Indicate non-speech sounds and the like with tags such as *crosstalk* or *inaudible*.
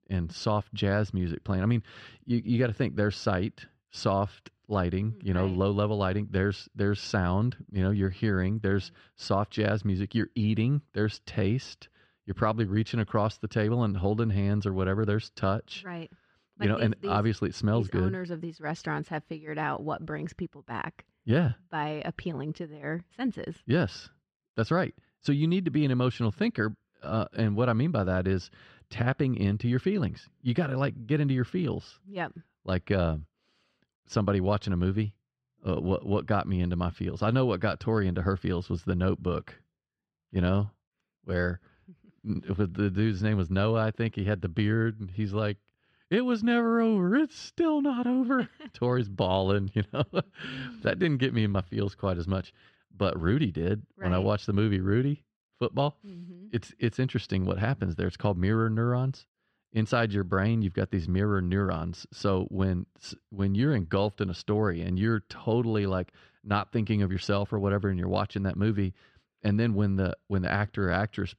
and soft jazz music playing. I mean, you you gotta think there's sight, soft lighting, you know, right. low level lighting. There's there's sound, you know, you're hearing, there's mm. soft jazz music. You're eating, there's taste. You're probably reaching across the table and holding hands or whatever. There's touch. Right. But you know, these, and these, obviously it smells these good. Owners of these restaurants have figured out what brings people back. Yeah. By appealing to their senses. Yes. That's right. So you need to be an emotional thinker uh, and what I mean by that is tapping into your feelings. You got to like get into your feels. Yeah. Like uh, somebody watching a movie. Uh, what what got me into my feels? I know what got Tori into her feels was the Notebook. You know, where *laughs* the dude's name was Noah. I think he had the beard, and he's like, "It was never over. It's still not over." *laughs* Tori's bawling. You know, *laughs* that didn't get me in my feels quite as much, but Rudy did right. when I watched the movie Rudy football. Mm-hmm. It's it's interesting what happens there. It's called mirror neurons. Inside your brain, you've got these mirror neurons. So when when you're engulfed in a story and you're totally like not thinking of yourself or whatever and you're watching that movie and then when the when the actor or actress